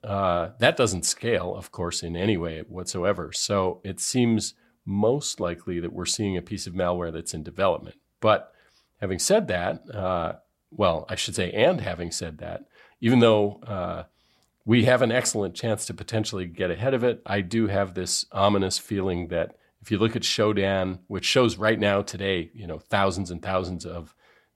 uh, that doesn't scale, of course, in any way whatsoever. So it seems most likely that we're seeing a piece of malware that's in development. But having said that, uh, well, I should say, and having said that, even though uh, we have an excellent chance to potentially get ahead of it, I do have this ominous feeling that if you look at Shodan, which shows right now today, you know, thousands and thousands of